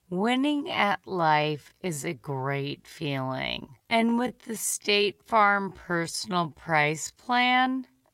Winning at life is a great feeling. And with the State Farm Personal Price Plan,